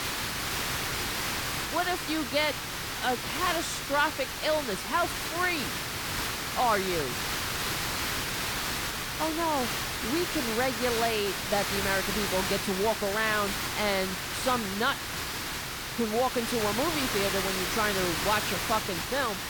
What if you get a catastrophic illness? How free are you? Oh, no, we can regulate that the American people get to walk around and some nut can walk into a movie theater when you're trying to watch a fucking film